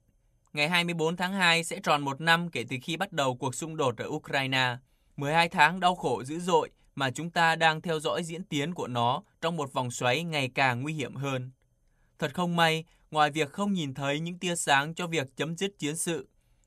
ngày 24 tháng 2 sẽ tròn một năm kể từ khi bắt đầu cuộc xung đột ở Ukraine. 12 tháng đau khổ dữ dội mà chúng ta đang theo dõi diễn tiến của nó trong một vòng xoáy ngày càng nguy hiểm hơn. Thật không may, ngoài việc không nhìn thấy những tia sáng cho việc chấm dứt chiến sự,